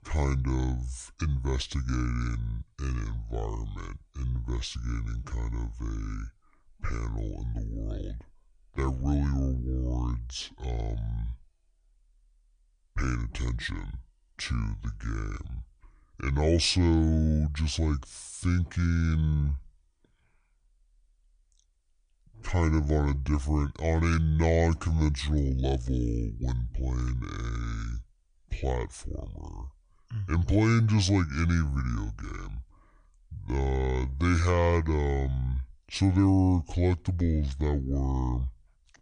kind of investigating an environment investigating kind of a panel in the world that really rewards um, paying attention to the game. And also just like thinking kind of on a different, on a non-conventional level when playing a platformer mm-hmm. and playing just like any video game. Uh, they had, um, so there were collectibles that were